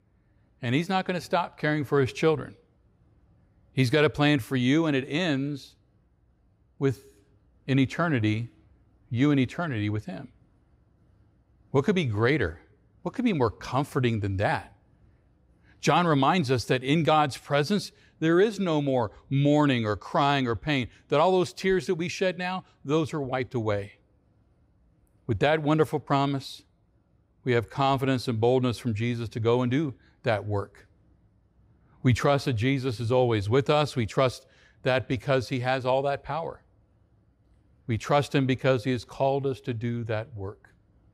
And he's not going to stop caring for his children. He's got a plan for you, and it ends with an eternity, you in eternity with him. What could be greater? What could be more comforting than that? John reminds us that in God's presence, there is no more mourning or crying or pain. That all those tears that we shed now, those are wiped away. With that wonderful promise, we have confidence and boldness from Jesus to go and do that work. We trust that Jesus is always with us. We trust that because he has all that power. We trust him because he has called us to do that work.